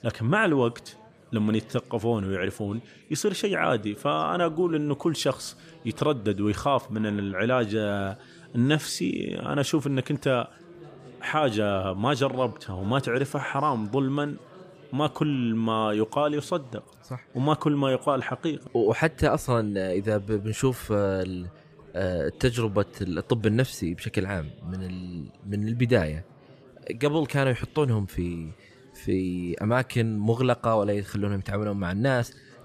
لكن مع الوقت لما يتثقفون ويعرفون يصير شيء عادي فانا اقول انه كل شخص يتردد ويخاف من العلاج النفسي انا اشوف انك انت حاجه ما جربتها وما تعرفها حرام ظلما ما كل ما يقال يصدق صح. وما كل ما يقال حقيقه وحتى اصلا اذا بنشوف تجربة الطب النفسي بشكل عام من من البداية قبل كانوا يحطونهم في في أماكن مغلقة ولا يخلونهم يتعاملون مع الناس